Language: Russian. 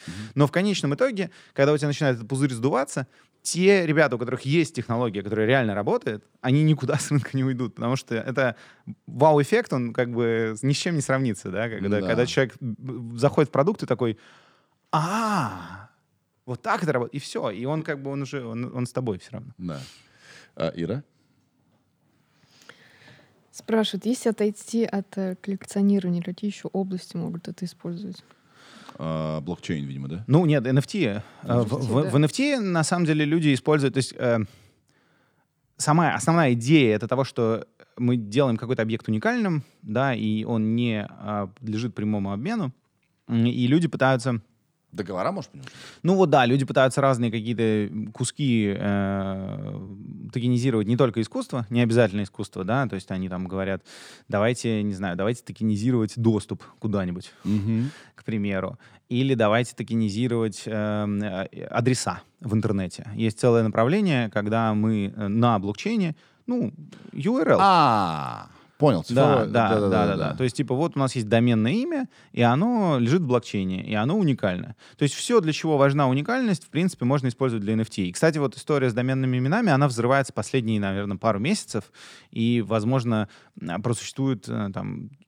Но в конечном итоге, когда у тебя начинает этот пузырь сдуваться, те ребята, у которых есть технология, которая реально работает, они никуда с рынка не уйдут, потому что это вау-эффект, он как бы ни с чем не сравнится. Да? Когда, да. когда человек заходит в продукт и такой а Вот так это работает!» И все, и он как бы он уже, он, он с тобой все равно. Да. А, Ира? Спрашивают, есть отойти от коллекционирования? Какие еще области могут это использовать? А, блокчейн, видимо, да? Ну, нет, NFT. NFT. В, да. в NFT на самом деле люди используют. То есть э, самая основная идея это того, что мы делаем какой-то объект уникальным, да, и он не а, подлежит прямому обмену. И люди пытаются договора может быть ну вот да люди пытаются разные какие-то куски токенизировать не только искусство не обязательно искусство да то есть они там говорят давайте не знаю давайте токенизировать доступ куда-нибудь к примеру или давайте токенизировать адреса в интернете есть целое направление когда мы на блокчейне ну url — Понял. Да, — да да да да, да, да, да. да. То есть, типа, вот у нас есть доменное имя, и оно лежит в блокчейне, и оно уникальное. То есть все, для чего важна уникальность, в принципе, можно использовать для NFT. И, кстати, вот история с доменными именами, она взрывается последние, наверное, пару месяцев, и, возможно, просуществует там...